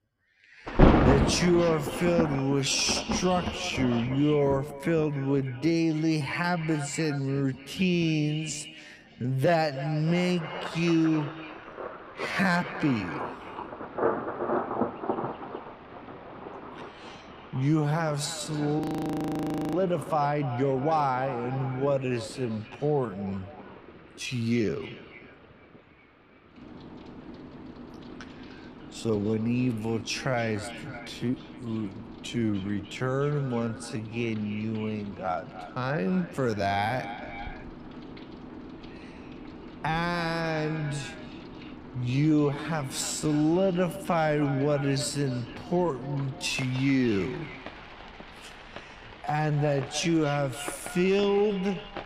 that you are filled with structure, you are filled with daily habits and routines that make you happy you have solidified your why and what is important to you so when evil tries to, to to return once again you ain't got time for that and you have solidified what is important to you and that you have filled